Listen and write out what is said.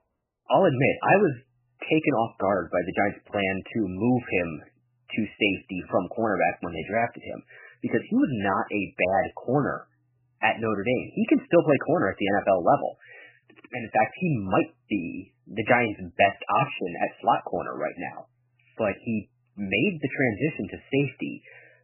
I'll admit, I was. Taken off guard by the Giants' plan to move him to safety from cornerback when they drafted him because he was not a bad corner at Notre Dame. He can still play corner at the NFL level. And in fact, he might be the Giants' best option at slot corner right now. But he made the transition to safety.